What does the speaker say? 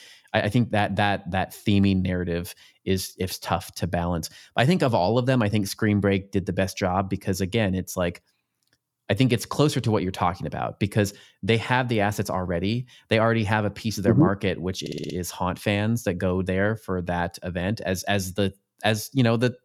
I, I think that, that, that theming narrative is, it's tough to balance. I think of all of them, I think screen break did the best job because again, it's like, I think it's closer to what you're talking about because they have the assets already. They already have a piece of their mm-hmm. market, which is haunt fans that go there for that event. As as the as you know, the